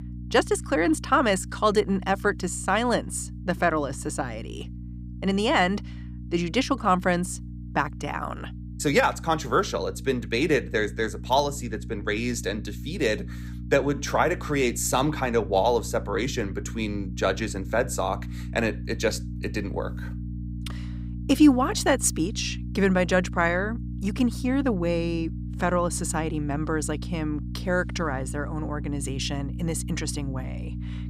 Justice Clarence Thomas called it an effort to silence the Federalist Society. And in the end, the Judicial Conference backed down. So yeah, it's controversial. It's been debated. There's there's a policy that's been raised and defeated that would try to create some kind of wall of separation between judges and FedSoc and it it just it didn't work. If you watch that speech given by Judge Pryor, you can hear the way Federalist Society members like him characterize their own organization in this interesting way